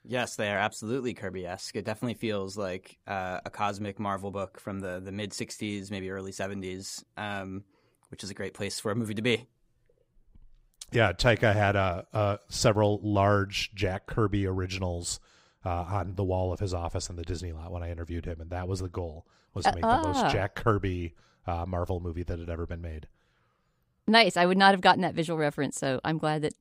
Yes, they are absolutely Kirby-esque. It definitely feels like uh, a cosmic Marvel book from the, the mid-'60s, maybe early-'70s, um, which is a great place for a movie to be. Yeah, Taika had uh, uh, several large Jack Kirby originals uh, on the wall of his office in the disney lot when i interviewed him and that was the goal was uh-uh. to make the most jack kirby uh, marvel movie that had ever been made Nice. I would not have gotten that visual reference, so I'm glad that